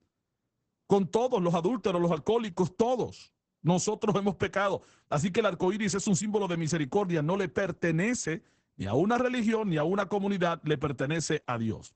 con todos, los adúlteros, los alcohólicos, todos. Nosotros hemos pecado. Así que el arco iris es un símbolo de misericordia. No le pertenece ni a una religión ni a una comunidad. Le pertenece a Dios.